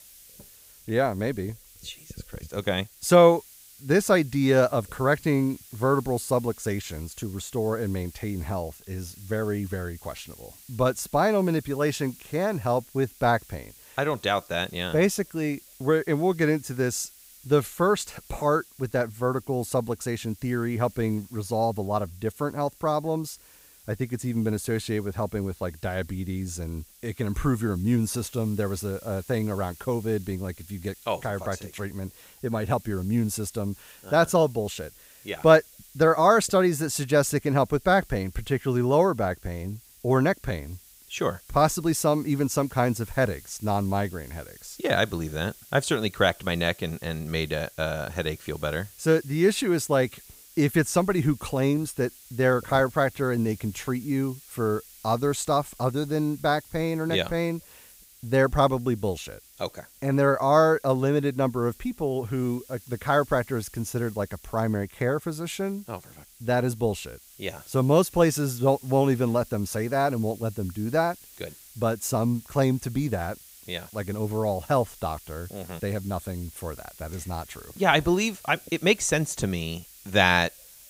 yeah, maybe. Jesus Christ. Okay. So- this idea of correcting vertebral subluxations to restore and maintain health is very very questionable. But spinal manipulation can help with back pain. I don't doubt that, yeah. Basically, we and we'll get into this the first part with that vertical subluxation theory helping resolve a lot of different health problems. I think it's even been associated with helping with like diabetes and it can improve your immune system. There was a, a thing around COVID being like if you get oh, chiropractic treatment, take. it might help your immune system. Uh-huh. That's all bullshit. Yeah. But there are studies that suggest it can help with back pain, particularly lower back pain or neck pain. Sure. Possibly some, even some kinds of headaches, non migraine headaches. Yeah, I believe that. I've certainly cracked my neck and, and made a, a headache feel better. So the issue is like, if it's somebody who claims that they're a chiropractor and they can treat you for other stuff other than back pain or neck yeah. pain, they're probably bullshit. Okay. And there are a limited number of people who uh, the chiropractor is considered like a primary care physician. Oh, perfect. That is bullshit. Yeah. So most places don't, won't even let them say that and won't let them do that. Good. But some claim to be that. Yeah. Like an overall health doctor. Mm-hmm. They have nothing for that. That is not true. Yeah. I believe I, it makes sense to me that